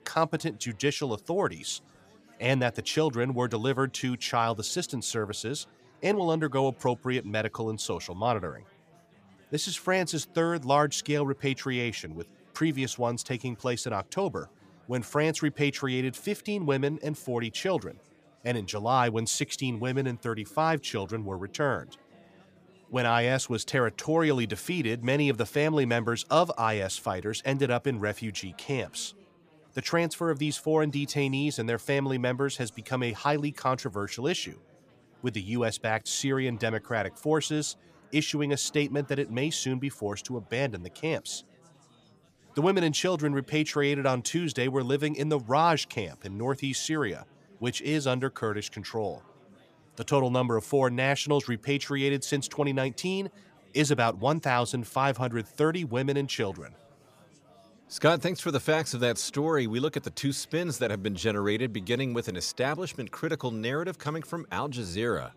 competent judicial authorities, and that the children were delivered to child assistance services and will undergo appropriate medical and social monitoring. This is France's third large scale repatriation, with previous ones taking place in October when France repatriated 15 women and 40 children, and in July when 16 women and 35 children were returned. When IS was territorially defeated, many of the family members of IS fighters ended up in refugee camps. The transfer of these foreign detainees and their family members has become a highly controversial issue, with the US backed Syrian Democratic Forces issuing a statement that it may soon be forced to abandon the camps. The women and children repatriated on Tuesday were living in the Raj camp in northeast Syria, which is under Kurdish control. The total number of four nationals repatriated since 2019 is about 1,530 women and children. Scott, thanks for the facts of that story. We look at the two spins that have been generated beginning with an establishment critical narrative coming from Al Jazeera.